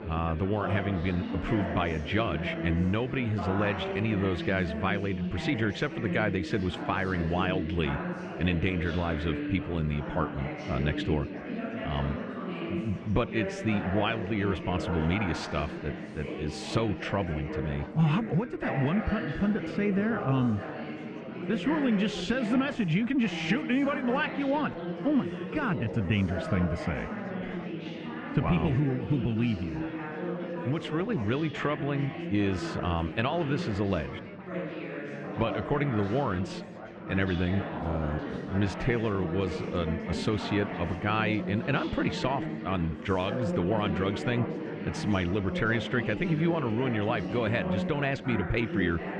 Uh, the warrant having been approved by a judge, and nobody has alleged any of those guys violated procedure except for the guy they said was firing wildly and endangered lives of people in the apartment uh, next door. Um, but it's the wildly irresponsible media stuff that that is so troubling to me. Oh, how, what did that one pund- pundit say there? Um, this ruling just says the message. You can just shoot anybody black you want. Oh my God, that's a dangerous thing to say to wow. people who, who believe you. And what's really, really troubling is, um, and all of this is alleged, but according to the warrants and everything, uh, Ms. Taylor was an associate of a guy, in, and I'm pretty soft on drugs, the war on drugs thing. That's my libertarian streak. I think if you want to ruin your life, go ahead. Just don't ask me to pay for your